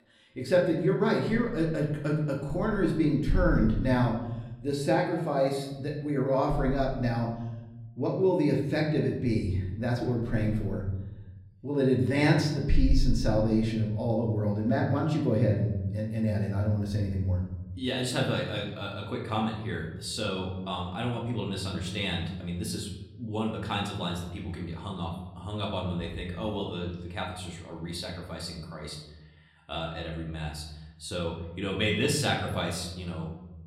Except that you're right. Here, a, a, a corner is being turned now. The sacrifice that we are offering up now—what will the effect of it be? That's what we're praying for. Will it advance the peace and salvation of all the world? And Matt, why don't you go ahead and and, and add in? I don't want to say anything more. Yeah, I just have a a, a quick comment here. So um, I don't want people to misunderstand. I mean, this is. One of the kinds of lines that people can get hung off, hung up on when they think, oh, well, the, the Catholics are re-sacrificing Christ, uh, at every mass. So, you know, may this sacrifice, you know,